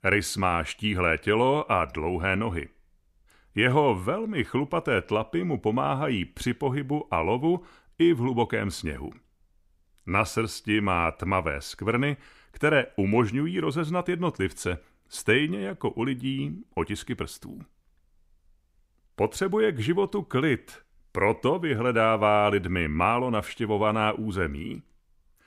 Rys má štíhlé tělo a dlouhé nohy. Jeho velmi chlupaté tlapy mu pomáhají při pohybu a lovu i v hlubokém sněhu. Na srsti má tmavé skvrny, které umožňují rozeznat jednotlivce, stejně jako u lidí otisky prstů. Potřebuje k životu klid, proto vyhledává lidmi málo navštěvovaná území.